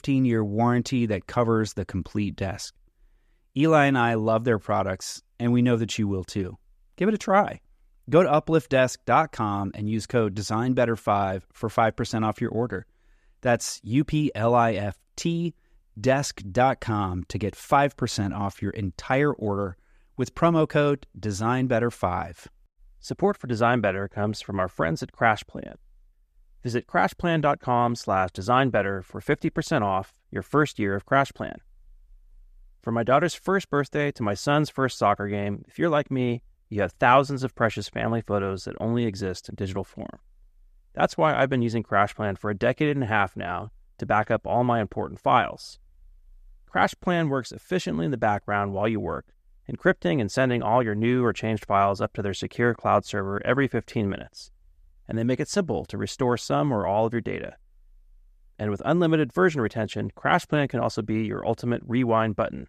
year warranty that covers the complete desk. Eli and I love their products, and we know that you will too. Give it a try. Go to upliftdesk.com and use code DesignBetter5 for 5% off your order. That's U P L I F T desk.com to get 5% off your entire order with promo code designbetter5. Support for Design Better comes from our friends at CrashPlan. Visit crashplan.com/designbetter for 50% off your first year of CrashPlan. From my daughter's first birthday to my son's first soccer game, if you're like me, you have thousands of precious family photos that only exist in digital form. That's why I've been using CrashPlan for a decade and a half now to back up all my important files. CrashPlan works efficiently in the background while you work, encrypting and sending all your new or changed files up to their secure cloud server every 15 minutes. And they make it simple to restore some or all of your data. And with unlimited version retention, CrashPlan can also be your ultimate rewind button.